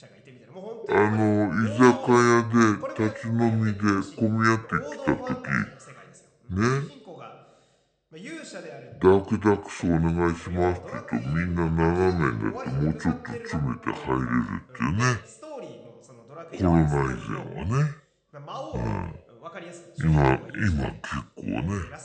あの、居酒屋で立ち飲みで混み合ってきたとき、ね、ダクダクスお願いしますって言うと、みんな斜めになってもうちょっと詰めて入れるっていうね、コロナ以前はね。うん。今、今結構ね